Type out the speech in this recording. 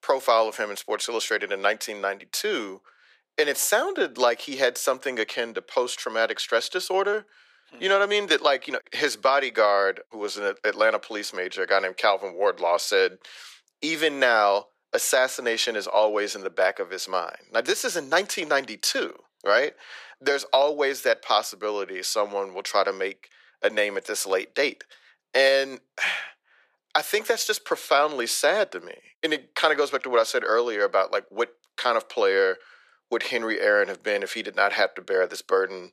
profile of him in Sports Illustrated in nineteen ninety two, and it sounded like he had something akin to post traumatic stress disorder. Hmm. You know what I mean? That like you know, his bodyguard, who was an Atlanta police major, a guy named Calvin Wardlaw, said even now. Assassination is always in the back of his mind. Now, this is in 1992, right? There's always that possibility someone will try to make a name at this late date, and I think that's just profoundly sad to me. And it kind of goes back to what I said earlier about like what kind of player would Henry Aaron have been if he did not have to bear this burden